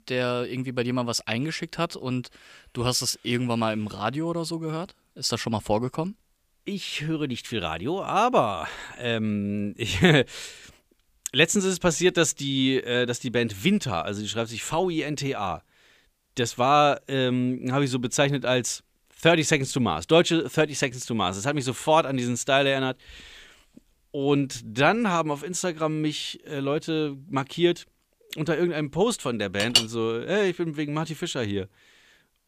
der irgendwie bei dir mal was eingeschickt hat und du hast das irgendwann mal im Radio oder so gehört? Ist das schon mal vorgekommen? Ich höre nicht viel Radio, aber ähm, ich letztens ist es passiert, dass die, dass die Band Winter, also die schreibt sich V-I-N-T-A, das war, ähm, habe ich so bezeichnet als 30 Seconds to Mars, deutsche 30 Seconds to Mars. Das hat mich sofort an diesen Style erinnert. Und dann haben auf Instagram mich Leute markiert unter irgendeinem Post von der Band und so, hey, ich bin wegen Marty Fischer hier